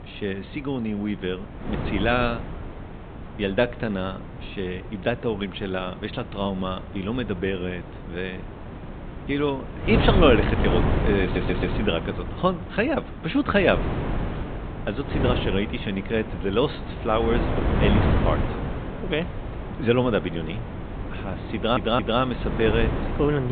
שסיגרוני וויבר מצילה ילדה קטנה שאיבדה את ההורים שלה ויש לה טראומה והיא לא מדברת וכאילו אי אפשר לא ללכת לראות סדרה כזאת, נכון? חייב, פשוט חייב. אז זאת סדרה שראיתי שנקראת The Lost Flowers of Alice Heart. אוקיי. Okay. זה לא מדע בדיוני. הסדרה <קוראים מספרת... קוראים לה